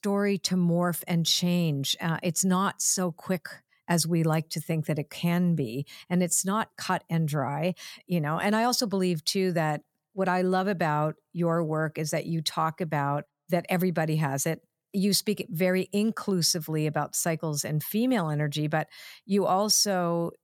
to morph and change. Uh, it's not so quick as we like to think that it can be, and it's not cut and dry, you know. And I also believe, too, that what I love about your work is that you talk about that everybody has it. You speak very inclusively about cycles and female energy, but you also,